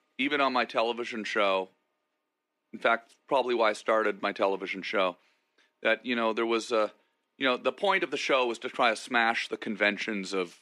even on my television show in fact probably why i started my television show that you know there was a you know the point of the show was to try to smash the conventions of